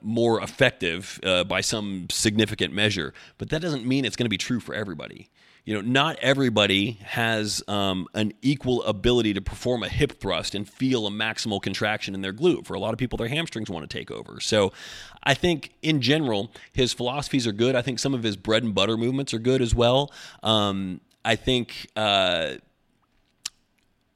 uh, more effective uh, by some significant measure but that doesn't mean it's going to be true for everybody you know, not everybody has um, an equal ability to perform a hip thrust and feel a maximal contraction in their glute. For a lot of people, their hamstrings want to take over. So I think, in general, his philosophies are good. I think some of his bread and butter movements are good as well. Um, I think